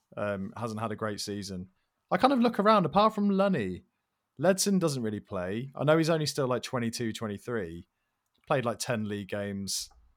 um, hasn't had a great season. I kind of look around apart from Lunny. Ledson doesn't really play i know he's only still like 22 23 played like 10 league games